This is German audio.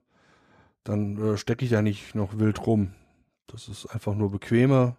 Dann äh, stecke ich ja nicht noch wild rum. Das ist einfach nur bequemer.